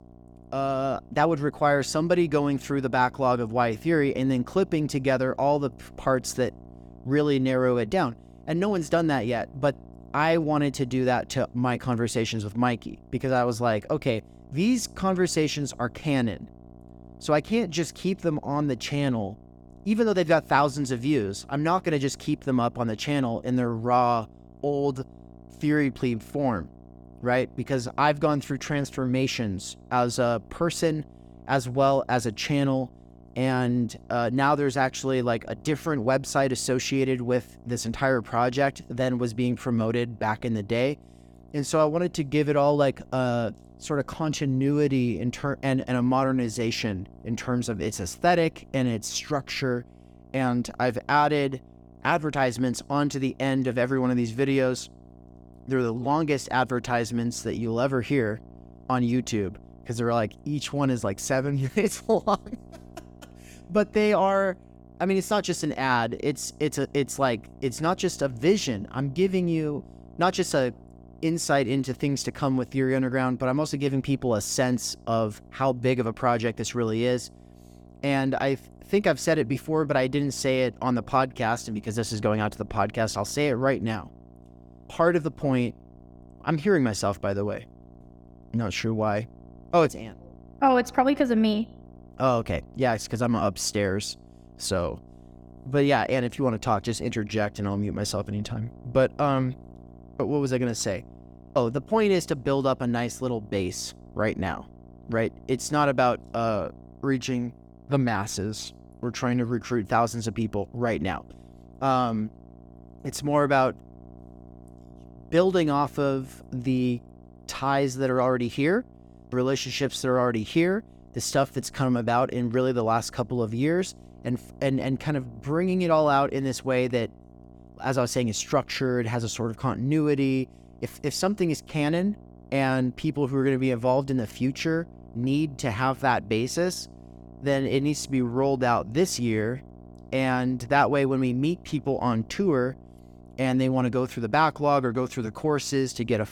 uh, that would require somebody going through the backlog of Y Theory and then clipping together all the parts that really narrow it down. And no one's done that yet, but I wanted to do that to my conversations with Mikey because I was like, okay, these conversations are canon. So, I can't just keep them on the channel. Even though they've got thousands of views, I'm not going to just keep them up on the channel in their raw old theory plebe form, right? Because I've gone through transformations as a person, as well as a channel. And uh, now there's actually like a different website associated with this entire project than was being promoted back in the day. And so I wanted to give it all like a uh, sort of continuity in ter- and, and a modernization in terms of its aesthetic and its structure. And I've added advertisements onto the end of every one of these videos. They're the longest advertisements that you'll ever hear on YouTube because they're like each one is like seven minutes long. but they are, I mean, it's not just an ad. It's it's a it's like it's not just a vision. I'm giving you not just a Insight into things to come with Theory Underground, but I'm also giving people a sense of how big of a project this really is. And I think I've said it before, but I didn't say it on the podcast. And because this is going out to the podcast, I'll say it right now. Part of the point, I'm hearing myself, by the way. Not sure why. Oh, it's Ann. Oh, it's probably because of me. Oh, okay. Yeah, it's because I'm upstairs. So, but yeah, Ann, if you want to talk, just interject and I'll mute myself anytime. But, um, but what was I gonna say oh the point is to build up a nice little base right now right it's not about uh reaching the masses we're trying to recruit thousands of people right now um it's more about building off of the ties that are already here relationships that are already here the stuff that's come about in really the last couple of years and and and kind of bringing it all out in this way that as I was saying, is structured, has a sort of continuity. If if something is canon and people who are going to be involved in the future need to have that basis, then it needs to be rolled out this year. And that way when we meet people on tour and they want to go through the backlog or go through the courses to get a